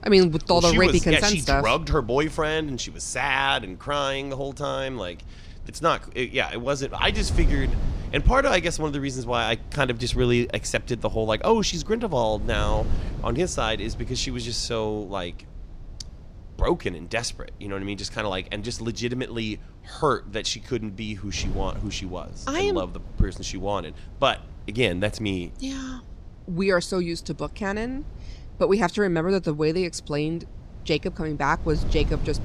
I mean, with all well, the she rapey was, consent stuff. Yeah, she stuff. drugged her boyfriend, and she was sad and crying the whole time. Like, it's not. It, yeah, it wasn't. I just figured, and part of I guess one of the reasons why I kind of just really accepted the whole like, oh, she's Grindelwald now on his side is because she was just so like broken and desperate you know what i mean just kind of like and just legitimately hurt that she couldn't be who she want who she was i am... love the person she wanted but again that's me yeah we are so used to book canon but we have to remember that the way they explained jacob coming back was jacob just